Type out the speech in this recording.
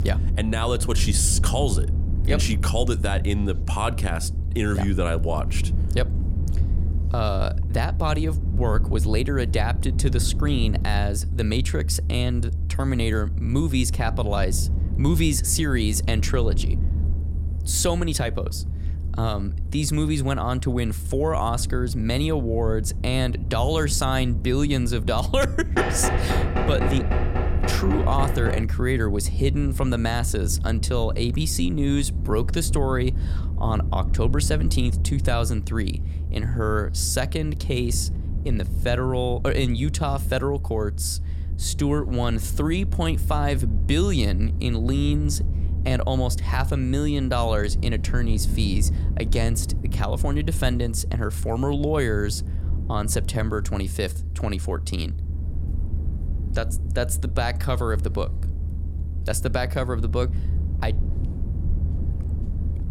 Yeah, and now that's what she calls it, yep. and she called it that in the podcast interview yeah. that I watched. Yep. Uh, that body of work was later adapted to the screen as the matrix and terminator movies capitalized movies series and trilogy so many typos um, these movies went on to win four oscars many awards and dollar sign billions of dollars but the true author and creator was hidden from the masses until abc news broke the story on October 17th, 2003, in her second case in the federal or in Utah federal courts, Stewart won 3.5 billion in liens and almost half a million dollars in attorneys' fees against the California defendants and her former lawyers on September 25th, 2014. That's that's the back cover of the book. That's the back cover of the book. I.